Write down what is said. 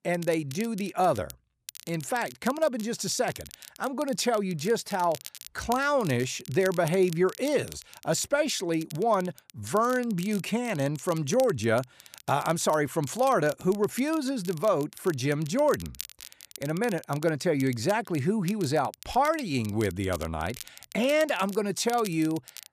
and they do the other. In fact, coming up in just a second, I'm going to tell you just how clownish their behavior is especially one Vern Buchanan from Georgia uh, I'm sorry from Florida who refuses to vote for Jim Jordan In a minute I'm going to tell you exactly who he was out partying with the other night and I'm going to tell you